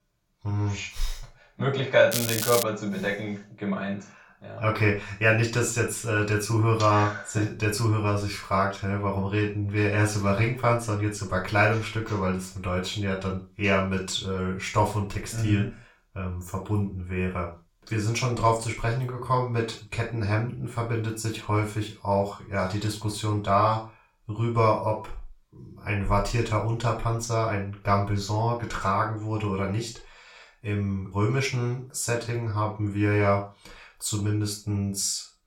hm. Möglichkeiten, den Körper zu bedecken, gemeint. Okay, ja, nicht, dass jetzt äh, der Zuhörer, der Zuhörer sich fragt, warum reden wir erst über Ringpanzer und jetzt über Kleidungsstücke, weil es im Deutschen ja dann eher mit äh, Stoff und Textil Mhm. ähm, verbunden wäre. Wir sind schon drauf zu sprechen gekommen. Mit Kettenhemden verbindet sich häufig auch ja die Diskussion darüber, ob ein wattierter Unterpanzer, ein gambeson getragen wurde oder nicht. Im römischen Setting haben wir ja Zumindest